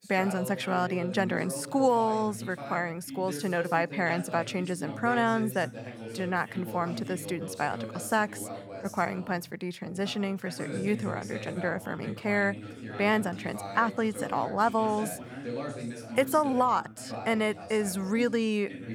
bans on sexuality and gender in schools, requiring schools to notify parents about changes in pronouns that do not conform to the student's biological sex, requiring plans for detransitioning for certain youth who are under gender affirming care, bans on trans athletes at all levels. It's a lot, and it is really